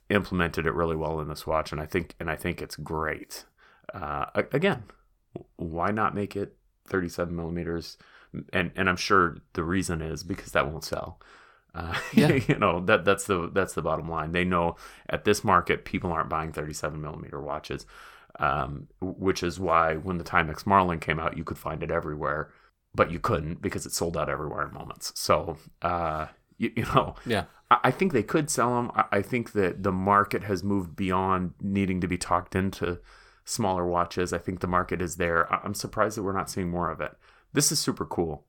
implemented it really well in this watch. And I think, and I think it's great, uh, again, why not make it 37 millimeters? And and I'm sure the reason is because that won't sell, uh, yeah. you know, that that's the, that's the bottom line. They know at this market, people aren't buying 37 millimeter watches. Um, which is why when the Timex Marlin came out, you could find it everywhere, but you couldn't because it sold out everywhere in moments. So, uh, y- you know, yeah, I-, I think they could sell them. I-, I think that the market has moved beyond needing to be talked into smaller watches. I think the market is there. I- I'm surprised that we're not seeing more of it. This is super cool.